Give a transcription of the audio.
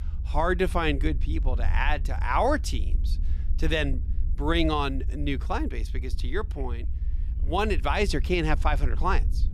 Hard to find good people to add to our teams to then bring on a new client base. Because to your point, one advisor can't have five hundred clients.